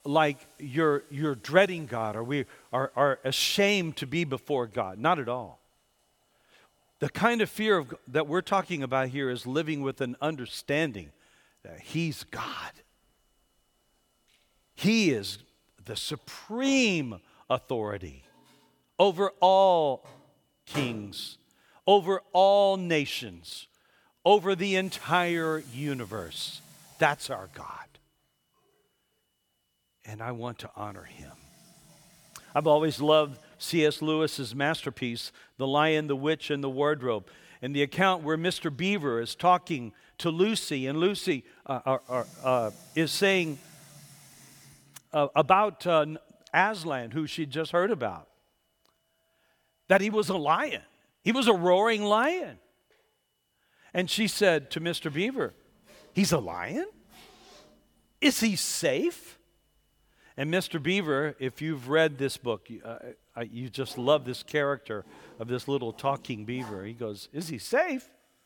like you're, you're dreading God or we are, are ashamed to be before God. Not at all. The kind of fear of, that we're talking about here is living with an understanding that He's God. He is the supreme authority over all kings, over all nations, over the entire universe. That's our God. And I want to honor Him. I've always loved C.S. Lewis's masterpiece, The Lion, the Witch, and the Wardrobe, and the account where Mr. Beaver is talking to Lucy, and Lucy uh, uh, uh, uh, is saying uh, about uh, Aslan, who she would just heard about, that he was a lion. He was a roaring lion. And she said to Mr. Beaver, He's a lion? Is he safe? And Mr. Beaver, if you've read this book, you just love this character of this little talking beaver. He goes, Is he safe?